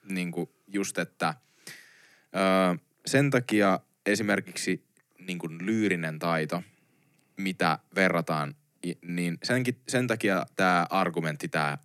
niin kuin just, että ö, sen takia esimerkiksi niin – lyyrinen taito, mitä verrataan, niin sen, sen takia tämä argumentti, – tämä